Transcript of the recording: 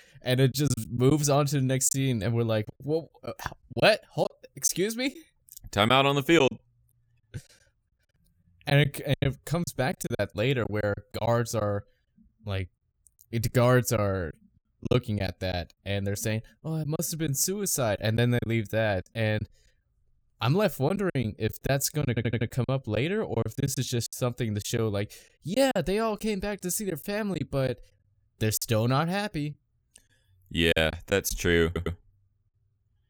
and it just moves on to the next scene, and we're like, "Whoa, uh, what? Hold, excuse me." Time out on the field. And it and it comes back to that later, where guards are, like, the guards are looking at that and they're saying, "Oh, it must have been suicide," and then they leave that and. I'm left wondering if that's going to come up later, or if this is just something to show like, yeah, they all came back to see their family, but they're still not happy, yeah, that's true.